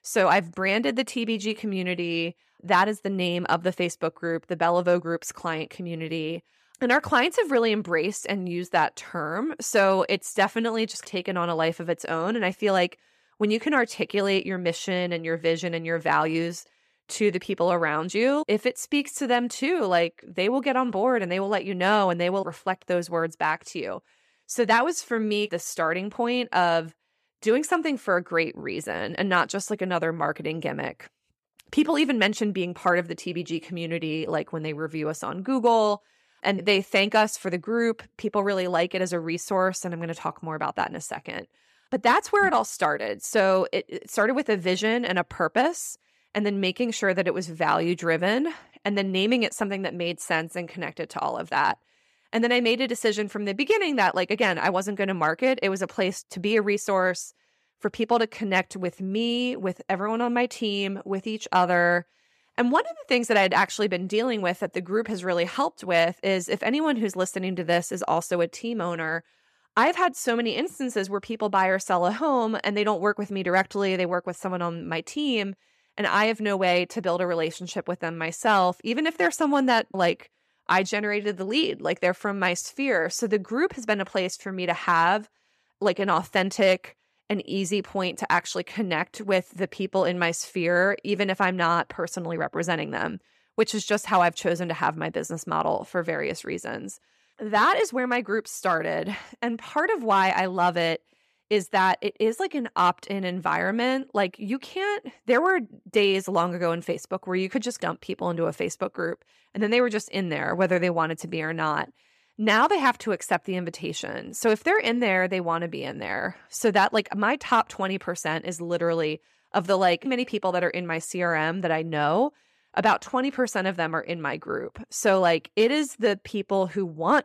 so, I've branded the TBG community. That is the name of the Facebook group, the Bellevaux Group's client community. And our clients have really embraced and used that term. So, it's definitely just taken on a life of its own. And I feel like when you can articulate your mission and your vision and your values to the people around you, if it speaks to them too, like they will get on board and they will let you know and they will reflect those words back to you. So, that was for me the starting point of doing something for a great reason and not just like another marketing gimmick people even mentioned being part of the tbg community like when they review us on google and they thank us for the group people really like it as a resource and i'm going to talk more about that in a second but that's where it all started so it, it started with a vision and a purpose and then making sure that it was value driven and then naming it something that made sense and connected to all of that and then I made a decision from the beginning that, like, again, I wasn't going to market. It was a place to be a resource for people to connect with me, with everyone on my team, with each other. And one of the things that I'd actually been dealing with that the group has really helped with is if anyone who's listening to this is also a team owner, I've had so many instances where people buy or sell a home and they don't work with me directly. They work with someone on my team. And I have no way to build a relationship with them myself, even if they're someone that, like, I generated the lead like they're from my sphere. So the group has been a place for me to have like an authentic and easy point to actually connect with the people in my sphere even if I'm not personally representing them, which is just how I've chosen to have my business model for various reasons. That is where my group started and part of why I love it is that it is like an opt in environment. Like you can't, there were days long ago in Facebook where you could just dump people into a Facebook group and then they were just in there, whether they wanted to be or not. Now they have to accept the invitation. So if they're in there, they wanna be in there. So that like my top 20% is literally of the like many people that are in my CRM that I know, about 20% of them are in my group. So like it is the people who